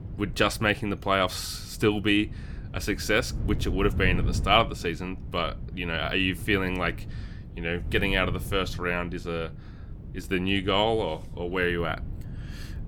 Would just making the playoffs still be a success, which it would have been at the start of the season? But you know, are you feeling like you know getting out of the first round is a is the new goal, or or where are you at?